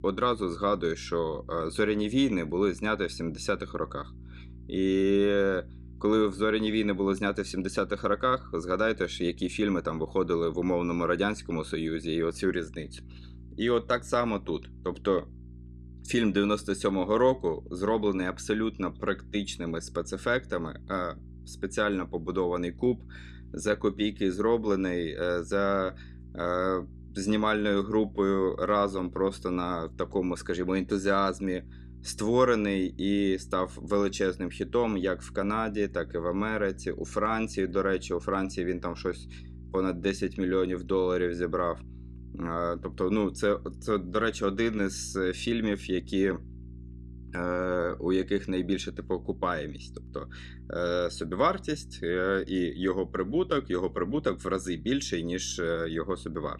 одразу згадую, що Зоряні війни були зняті в 70-х роках. І коли в Зоряні війни було зняти в 70-х роках, згадайте що які фільми там виходили в умовному Радянському Союзі і оцю різницю. І от так само тут. Тобто Фільм 97-го року зроблений абсолютно практичними спецефектами е, спеціально побудований куб за копійки зроблений е, за е, знімальною групою разом. Просто на такому, скажімо, ентузіазмі створений і став величезним хітом, як в Канаді, так і в Америці. У Франції. До речі, у Франції він там щось понад 10 мільйонів доларів зібрав. Тобто, ну, це, це, до речі, один із фільмів, які, у яких найбільша типу, купаємість, тобто собівартість і його прибуток, його прибуток в рази більший, ніж його